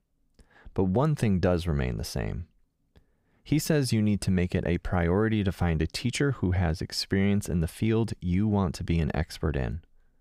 but one thing does remain the same. He says you need to make it a priority to find a teacher who has experience in the field you want to be an expert in,